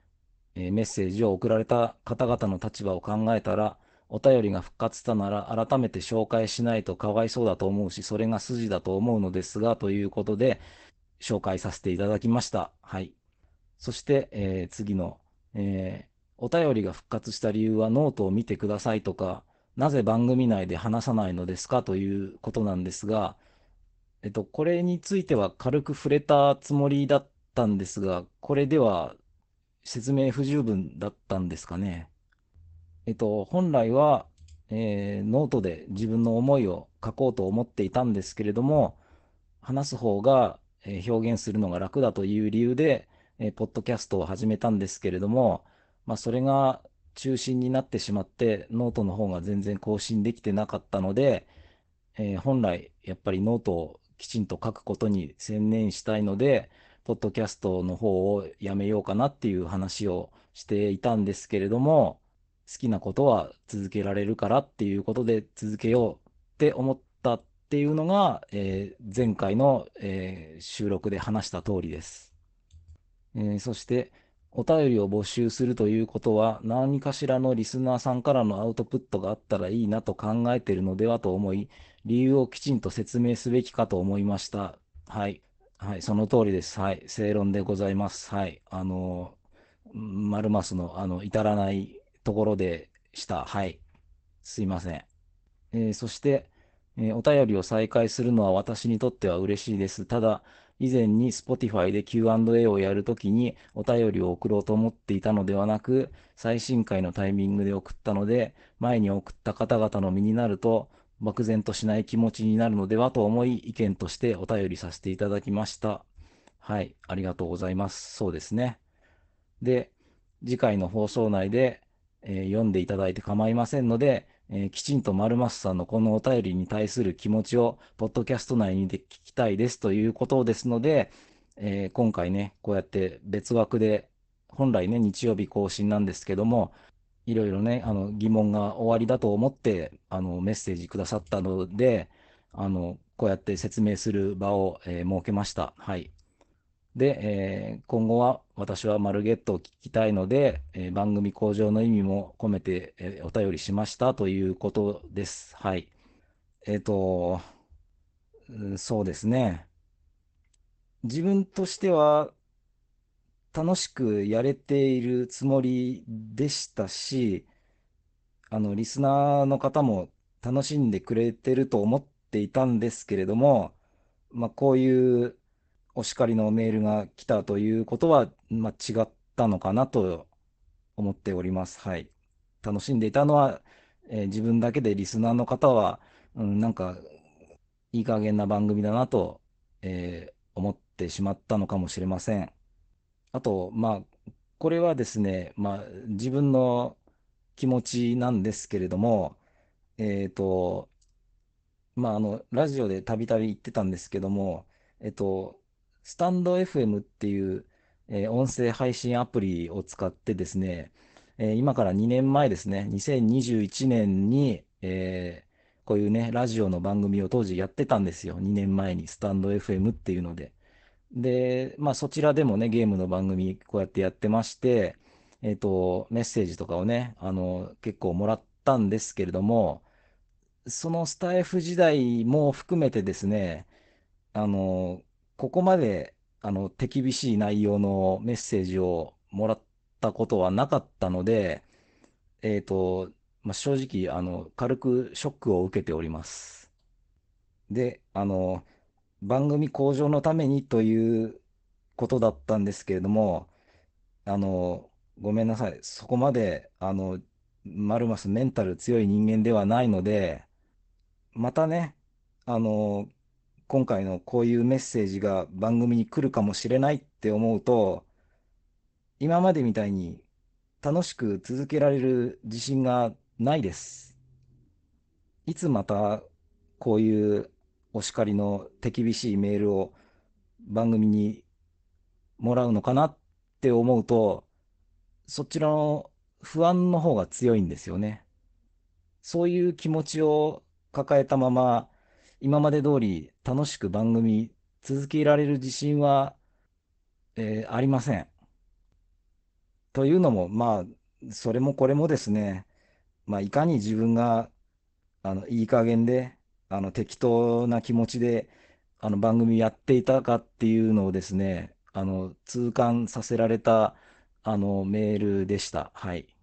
えー。メッセージを送られた方々の立場を考えたら「お便りが復活したなら改めて紹介しないと可哀想だと思うしそれが筋だと思うのですが」ということで紹介させていたた。だきました、はい、そして、えー、次の、えー「お便りが復活した理由はノートを見てください」とか「なぜ番組内で話さないのですか」ということなんですが、えっと、これについては軽く触れたつもりだったでんですがこれででは説明不十分だったんですかね、えっと、本来は、えー、ノートで自分の思いを書こうと思っていたんですけれども話す方が、えー、表現するのが楽だという理由で、えー、ポッドキャストを始めたんですけれども、まあ、それが中心になってしまってノートの方が全然更新できてなかったので、えー、本来やっぱりノートをきちんと書くことに専念したいので。ソッドキャストの方をやめようかなっていう話をしていたんですけれども好きなことは続けられるからっていうことで続けようって思ったっていうのが、えー、前回の、えー、収録で話した通りです、えー、そしてお便りを募集するということは何かしらのリスナーさんからのアウトプットがあったらいいなと考えているのではと思い理由をきちんと説明すべきかと思いましたはい。はいその通りです。はい。正論でございます。はい。あのー、まるますの、あの、至らないところでした。はい。すいません。えー、そして、えー、お便りを再開するのは私にとっては嬉しいです。ただ、以前に Spotify で Q&A をやるときに、お便りを送ろうと思っていたのではなく、最新回のタイミングで送ったので、前に送った方々の身になると、漠然としない気持ちになるのではと思い意見としてお便りさせていただきましたはいありがとうございますそうですねで次回の放送内で、えー、読んでいただいて構いませんので、えー、きちんと丸松さんのこのお便りに対する気持ちをポッドキャスト内にで聞きたいですということですので、えー、今回ねこうやって別枠で本来ね日曜日更新なんですけどもいろいろね疑問が終わりだと思ってメッセージくださったのでこうやって説明する場を設けましたはいで今後は私はマルゲットを聞きたいので番組向上の意味も込めてお便りしましたということですはいえっとそうですね自分としては楽しくやれているつもりでしたしあのリスナーの方も楽しんでくれてると思っていたんですけれども、まあ、こういうお叱りのメールが来たということは、まあ、違ったのかなと思っておりますはい楽しんでいたのは、えー、自分だけでリスナーの方は、うん、なんかいい加減な番組だなと、えー、思ってしまったのかもしれませんあと、まあ、これはですね、まあ、自分の気持ちなんですけれども、えーとまあ、あのラジオでたびたび言ってたんですけども、えー、とスタンド FM っていう、えー、音声配信アプリを使って、ですね、えー、今から2年前ですね、2021年に、えー、こういう、ね、ラジオの番組を当時やってたんですよ、2年前にスタンド FM っていうので。で、まあ、そちらでもねゲームの番組こうやってやってまして、えー、とメッセージとかをねあの結構もらったんですけれどもそのスタイフ時代も含めてですねあのここまであの手厳しい内容のメッセージをもらったことはなかったので、えーとまあ、正直あの軽くショックを受けております。であの番組向上のためにということだったんですけれどもあのごめんなさいそこまであのまるますメンタル強い人間ではないのでまたねあの今回のこういうメッセージが番組に来るかもしれないって思うと今までみたいに楽しく続けられる自信がないですいつまたこういうお叱りの厳しいメールを番組にもらうのかなって思うと、そちらの不安の方が強いんですよね。そういう気持ちを抱えたまま今まで通り楽しく番組続けられる自信は、えー、ありません。というのも、まあそれもこれもですね。まあいかに自分があのいい加減であの適当な気持ちであの番組やっていたかっていうのをですねあの痛感させられたあのメールでしたはい